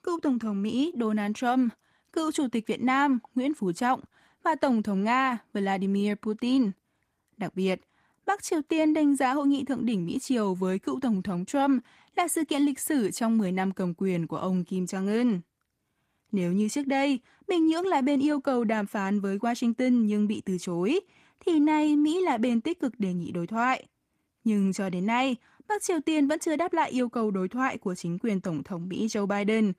cựu Tổng thống Mỹ Donald Trump cựu chủ tịch Việt Nam Nguyễn Phú Trọng và Tổng thống Nga Vladimir Putin. Đặc biệt, Bắc Triều Tiên đánh giá hội nghị thượng đỉnh Mỹ Triều với cựu Tổng thống Trump là sự kiện lịch sử trong 10 năm cầm quyền của ông Kim Jong-un. Nếu như trước đây, Bình Nhưỡng là bên yêu cầu đàm phán với Washington nhưng bị từ chối, thì nay Mỹ là bên tích cực đề nghị đối thoại. Nhưng cho đến nay, Bắc Triều Tiên vẫn chưa đáp lại yêu cầu đối thoại của chính quyền Tổng thống Mỹ Joe Biden,